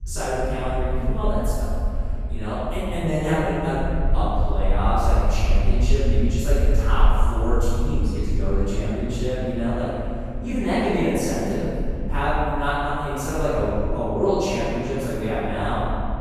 side of the calendar. You could do all that stuff, you know, and, and then have an, an, a playoffs like a championship, maybe just like the top four teams get to go to the championship, you know, like even that could be an incentive. Have not, not instead of like a, a world championships like we have now,